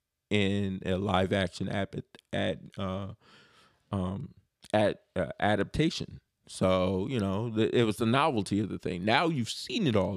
in a live action app at, at uh um at uh, adaptation so you know the, it was the novelty of the thing now you've seen it all